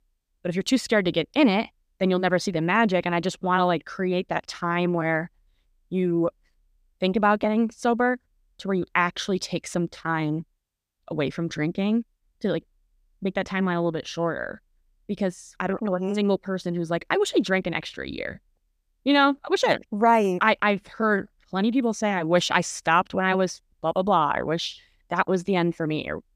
but if you're too scared to get in it then you'll never see the magic and i just want to like create that time where you think about getting sober to where you actually take some time away from drinking to like make that timeline a little bit shorter because i don't mm-hmm. know a single person who's like i wish i drank an extra year you know i wish i right i i've heard plenty of people say i wish i stopped when i was blah blah blah i wish that was the end for me.